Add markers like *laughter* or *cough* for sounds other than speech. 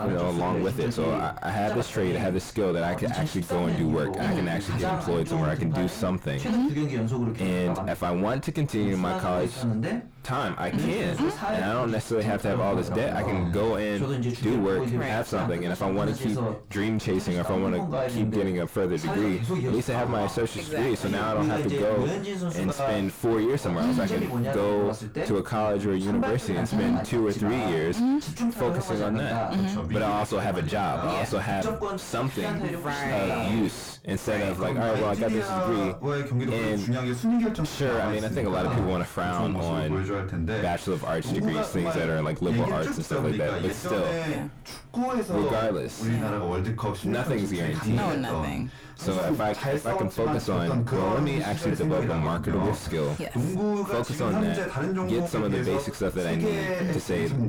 you know along with it so i, I have this trade i have this skill that i can actually go and do work mm-hmm. i can actually get employed somewhere i can do something mm-hmm. and if i want to continue my college time i mm-hmm. can mm-hmm. and i don't necessarily have to have all this debt i can go and do work right. have something and if i want to keep dream chasing or if i want to Keep getting a further degree. At least I have my associate's exactly. degree, so now I don't have to go and spend four years somewhere else. Mm-hmm. I can go to a college or a university and spend mm-hmm. two or three years mm-hmm. focusing on that. Mm-hmm. But I also have a job. Yeah. I also have something right. of use instead right. of like, all right, well, I got this degree, and sure, I mean, I think a lot of people want to frown on bachelor of arts degrees, things that are like liberal arts and stuff like that. But yeah. still, yeah, regardless, yeah. Nothing's guaranteed. No, nothing. *laughs* so if I if I can focus on well, let me actually develop a marketable skill. Yes. Focus on that. Get some of the basic stuff that I need mm-hmm. to say.